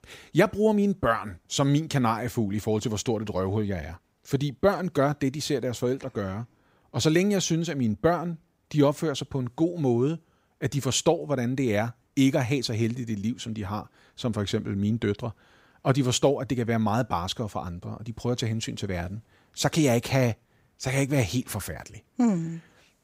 Jeg bruger mine børn som min kanariefugl i forhold til, hvor stort et røvhul jeg er. Fordi børn gør det, de ser deres forældre gøre. Og så længe jeg synes, at mine børn de opfører sig på en god måde, at de forstår, hvordan det er ikke at have så heldigt et liv, som de har, som for eksempel mine døtre og de forstår, at det kan være meget barskere for andre, og de prøver at tage hensyn til verden, så kan jeg ikke, have, så kan jeg ikke være helt forfærdelig.